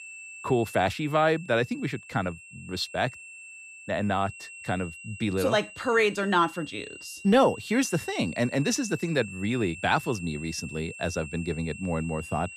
cool fashy vibe that I think we should kind of respect. And not kind of belittle. So, like parades are not for Jews. No, here's the thing, and and this is the thing that really baffles me recently as I've been giving it more and more thought.